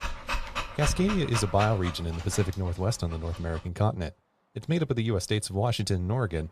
cascadia is a bioregion in the pacific northwest on the north american continent it's made up of the u.s states of washington and oregon